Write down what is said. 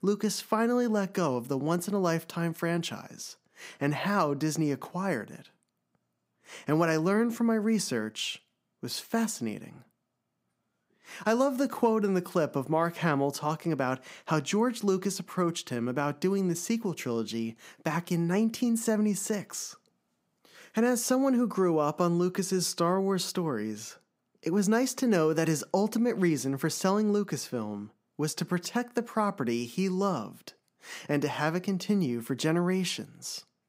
Lucas finally let go of the Once-In-A-Lifetime franchise, and how Disney acquired it. And what I learned from my research was fascinating. I love the quote in the clip of Mark Hamill talking about how George Lucas approached him about doing the sequel trilogy back in 1976. And as someone who grew up on Lucas's Star Wars stories, it was nice to know that his ultimate reason for selling Lucasfilm was to protect the property he loved and to have it continue for generations.